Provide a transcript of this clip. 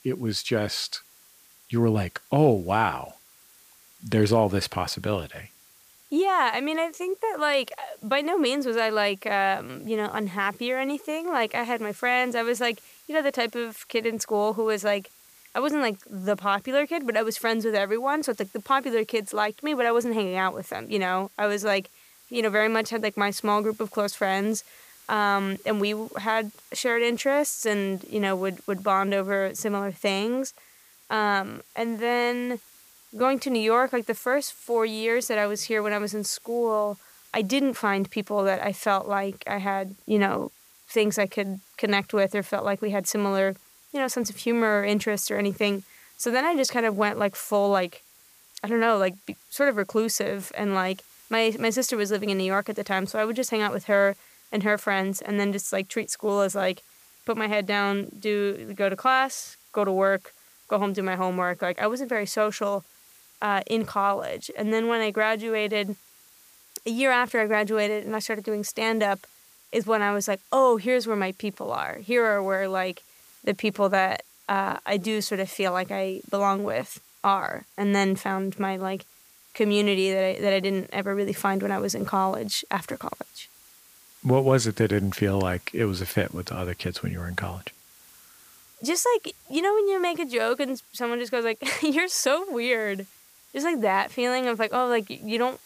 it was just you were like oh wow there's all this possibility yeah i mean i think that like by no means was i like um you know unhappy or anything like i had my friends i was like you know the type of kid in school who was like i wasn't like the popular kid but i was friends with everyone so it's like the popular kids liked me but i wasn't hanging out with them you know i was like you know very much had like my small group of close friends um, and we had shared interests and you know would would bond over similar things um, and then going to New York, like the first four years that I was here when I was in school, I didn't find people that I felt like I had you know things I could connect with or felt like we had similar you know sense of humor or interest or anything. So then I just kind of went like full like i don't know like be sort of reclusive and like my my sister was living in New York at the time, so I would just hang out with her and her friends and then just like treat school as like put my head down, do go to class, go to work go home do my homework like i wasn't very social uh, in college and then when i graduated a year after i graduated and i started doing stand up is when i was like oh here's where my people are here are where like the people that uh, i do sort of feel like i belong with are and then found my like community that i that i didn't ever really find when i was in college after college what was it that didn't feel like it was a fit with the other kids when you were in college just like, you know when you make a joke and someone just goes like, "You're so weird." Just like that feeling of like, "Oh, like you don't